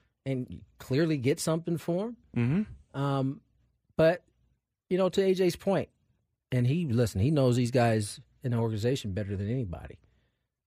and clearly get something for him. Mm-hmm. Um, but, you know, to AJ's point, and he, listen, he knows these guys in the organization better than anybody.